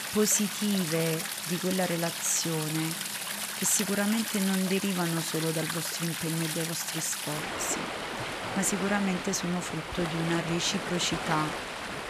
positive di quella relazione che sicuramente non derivano solo dal vostro impegno e dai vostri sforzi ma sicuramente sono frutto di una reciprocità